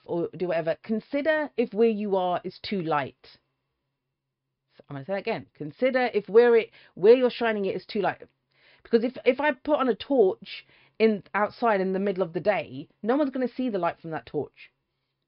or do whatever consider if where you are is too light so I'm going to say that again consider if where it where you're shining it is too light because if if I put on a torch in outside in the middle of the day no one's going to see the light from that torch